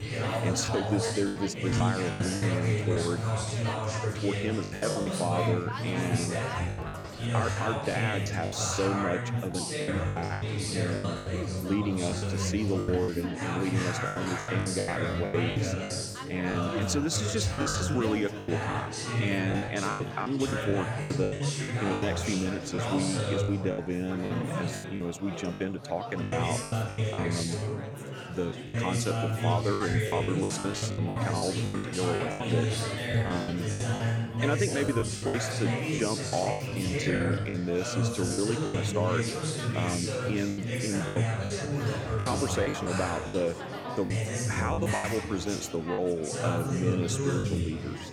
and so this there's this desire and lean in toward toward Him as a heavenly Father, and. Our, our dads have so much of an impact in leading us to see the Lord and, and leading us to understand God in ways. And, and so this is just, this is really a cool time. And, and I, I'm looking forward to the, you know, the next few minutes as we, as we delve in and as, you know, as we jump into talking about, um, the, the concept of father and fatherlessness and kind of all the things that go around it. Um, and I think maybe the place to jump off into in this is to really kind of start um, in in the conversation about the the how the Bible presents the role of men as spiritual leaders